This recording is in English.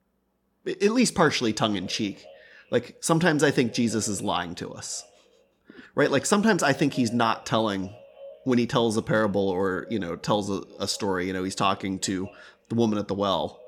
at least partially tongue in cheek, like sometimes I think Jesus is lying to us. Right? Like sometimes I think he's not telling when he tells a parable or, you know, tells a, a story. You know, he's talking to the woman at the well.